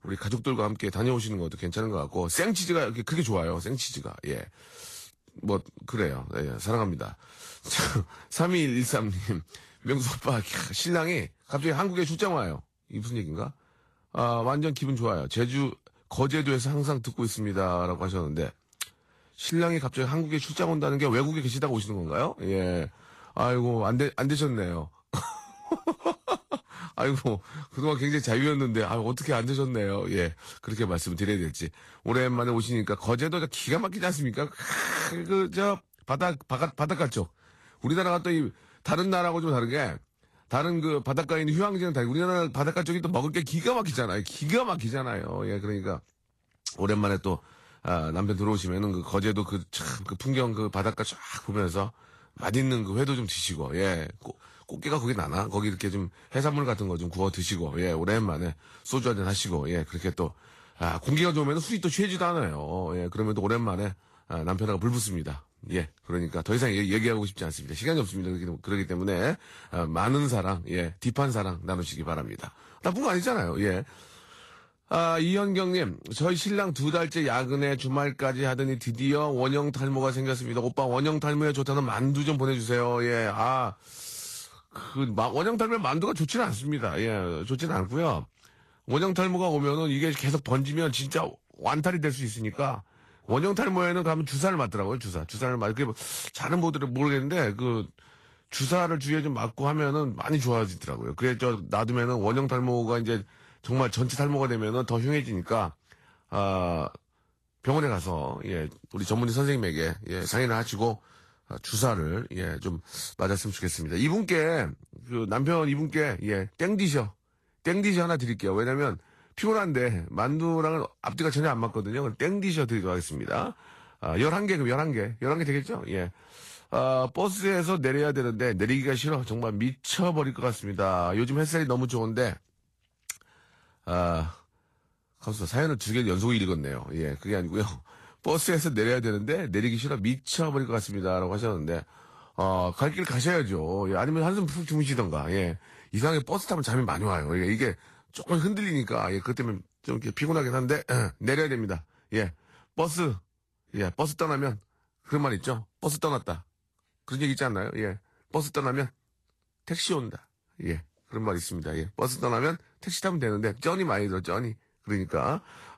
우리 가족들과 함께 다녀오시는 것도 괜찮은 것 같고, 생치즈가 그게 좋아요, 생치즈가. 예. 뭐 그래요. 예, 네, 사랑합니다. 저3213님 명수 오빠 신랑이 갑자기 한국에 출장 와요. 이 무슨 얘기인가? 아, 완전 기분 좋아요. 제주 거제도에서 항상 듣고 있습니다라고 하셨는데 신랑이 갑자기 한국에 출장 온다는 게 외국에 계시다가 오시는 건가요? 예. 아이고 안돼안 안 되셨네요. 아이고 그동안 굉장히 자유였는데 아 어떻게 안 되셨네요? 예 그렇게 말씀 을 드려야 될지 오랜만에 오시니까 거제도 기가 막히지 않습니까? 그저 그, 바다 바닷 바닷가 쪽 우리나라가 또이 다른 나라하고 좀 다른 게 다른 그 바닷가에 있는 휴양지는 다 우리나라 바닷가 쪽이 또 먹을 게 기가 막히잖아요. 기가 막히잖아요. 예 그러니까 오랜만에 또아 남편 들어오시면은 그 거제도 그참그 그 풍경 그 바닷가 쫙 보면서. 맛있는 그 회도 좀 드시고, 예, 꽃, 꽃게가 거기 나나? 거기 이렇게 좀 해산물 같은 거좀 구워 드시고, 예, 오랜만에 소주 한잔 하시고, 예, 그렇게 또, 아, 공기가 좋으면 술이 또 취해지도 않아요. 어, 예, 그러면 또 오랜만에 아, 남편하고 불 붙습니다. 예, 그러니까 더 이상 얘기, 얘기하고 싶지 않습니다. 시간이 없습니다. 그렇기, 그렇기 때문에, 아, 많은 사랑, 예, 딥한 사랑 나누시기 바랍니다. 나쁜 거 아니잖아요, 예. 아 이현경님 저희 신랑 두 달째 야근에 주말까지 하더니 드디어 원형 탈모가 생겼습니다. 오빠 원형 탈모에 좋다는 만두 좀 보내주세요. 예아그 원형 탈모에 만두가 좋지는 않습니다. 예 좋지는 않고요. 원형 탈모가 오면은 이게 계속 번지면 진짜 완탈이 될수 있으니까 원형 탈모에는 가면 주사를 맞더라고요. 주사 주사를 맞. 그 자는 보드를 모르겠는데 그 주사를 주위에 좀 맞고 하면은 많이 좋아지더라고요. 그래 저 놔두면은 원형 탈모가 이제 정말 전체 탈모가 되면더 흉해지니까, 아 어, 병원에 가서, 예, 우리 전문의 선생님에게, 예, 상의를 하시고, 주사를, 예, 좀 맞았으면 좋겠습니다. 이분께, 그, 남편 이분께, 예, 땡디셔. 땡디셔 하나 드릴게요. 왜냐면, 하 피곤한데, 만두랑은 앞뒤가 전혀 안 맞거든요. 그럼 땡디셔 드리도록 하겠습니다. 아, 11개, 그럼 11개. 11개 되겠죠? 예. 아 버스에서 내려야 되는데, 내리기가 싫어. 정말 미쳐버릴 것 같습니다. 요즘 햇살이 너무 좋은데, 아, 감수사연을 두개 연속으로 읽었네요. 예, 그게 아니고요. 버스에서 내려야 되는데 내리기 싫어 미쳐버릴 것 같습니다라고 하셨는데, 어갈길 가셔야죠. 예, 아니면 한숨 푹 주무시던가. 예, 이상하게 버스 타면 잠이 많이 와요. 예, 이게 조금 흔들리니까 예, 그 때문에 좀 이렇게 피곤하긴 한데 내려야 됩니다. 예, 버스, 예, 버스 떠나면 그런 말 있죠. 버스 떠났다. 그런 얘기 있지 않나요? 예, 버스 떠나면 택시 온다. 예. 그런 말 있습니다 예. 버스 떠나면 택시 타면 되는데 쩐이 많이 들어 쩐이 그러니까